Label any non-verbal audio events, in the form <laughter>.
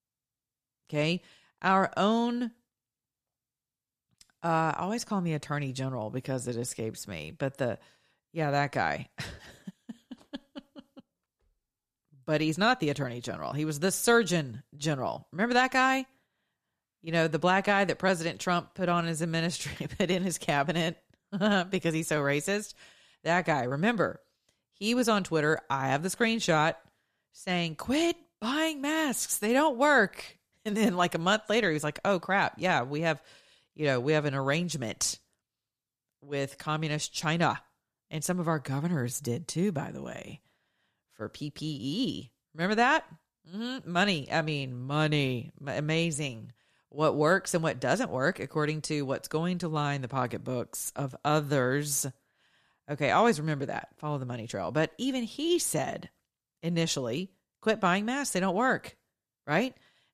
okay our own uh, I always call me attorney general because it escapes me but the yeah that guy. <laughs> But he's not the attorney general. He was the surgeon general. Remember that guy? You know, the black guy that President Trump put on his administration, put in his cabinet <laughs> because he's so racist. That guy, remember, he was on Twitter. I have the screenshot saying, quit buying masks. They don't work. And then like a month later, he was like, oh crap. Yeah, we have, you know, we have an arrangement with communist China. And some of our governors did too, by the way. For PPE. Remember that? Mm-hmm. Money. I mean, money. M- amazing. What works and what doesn't work according to what's going to line the pocketbooks of others. Okay, always remember that. Follow the money trail. But even he said initially, quit buying masks. They don't work. Right.